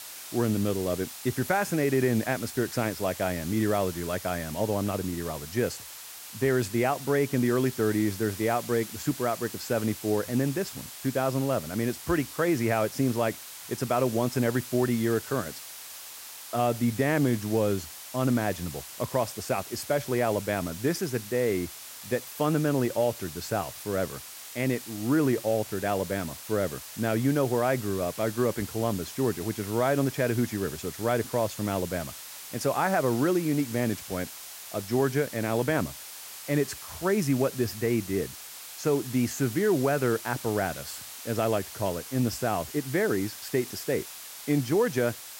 were in the middle of it. If you're fascinated in atmospheric science like I am, meteorology like I am, although I'm not a meteorologist, there is the outbreak in the early 30s, there's the outbreak, the super outbreak of 74, and then this one, 2011. I mean, it's pretty crazy how it seems like it's about a once in every 40 year occurrence. Uh, the damage was unimaginable across the south especially alabama this is a day that fundamentally altered the south forever and it really altered alabama forever now you know where i grew up i grew up in columbus georgia which is right on the chattahoochee river so it's right across from alabama and so i have a really unique vantage point of georgia and alabama and it's crazy what this day did so the severe weather apparatus as i like to call it in the south it varies state to state in georgia